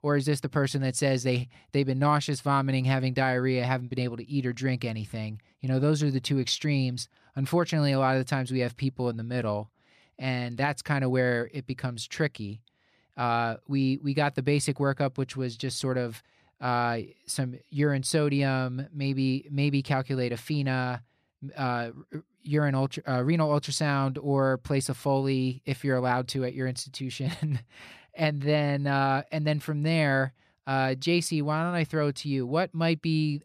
Or is this the person that says they they've been nauseous, vomiting, having diarrhea, haven't been able to eat or drink anything? You know, those are the two extremes. Unfortunately, a lot of the times we have people in the middle, and that's kind of where it becomes tricky. Uh, we We got the basic workup, which was just sort of, uh, some urine sodium, maybe maybe calculate a FINA, uh urine ultra uh, renal ultrasound, or place a Foley if you're allowed to at your institution, and then uh, and then from there, uh, JC, why don't I throw it to you? What might be